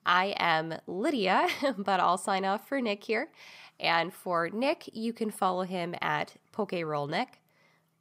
I am Lydia, but I'll sign off for Nick here. And for Nick, you can follow him at Poke Roll Nick.